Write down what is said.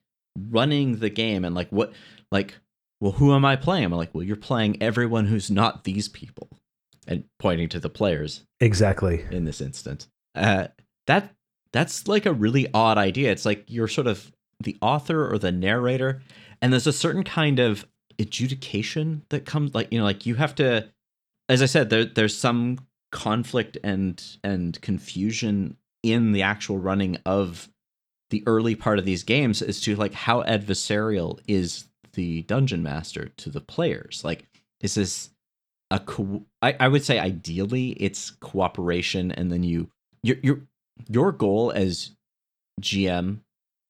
running the game and like what like well who am I playing? I'm like, well you're playing everyone who's not these people and pointing to the players. Exactly. In this instance. Uh, that that's like a really odd idea. It's like you're sort of the author or the narrator and there's a certain kind of adjudication that comes like you know like you have to as I said there there's some conflict and and confusion in the actual running of the early part of these games as to like how adversarial is the dungeon master to the players like is this is a co- I, I would say ideally it's cooperation and then you your your goal as gm